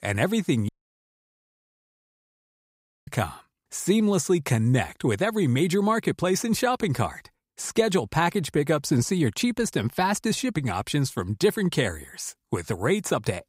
and everything Stamps.com seamlessly connect with every major marketplace and shopping cart. Schedule package pickups and see your cheapest and fastest shipping options from different carriers, with rates up to